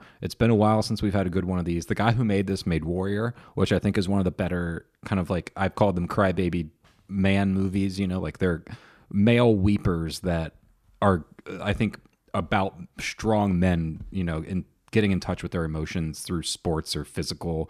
it's been a while since we've had a good one of these the guy who made this made warrior which I think is one of the better kind of like I've called them crybaby man movies you know like they're male weepers that are I think about strong men you know in getting in touch with their emotions through sports or physical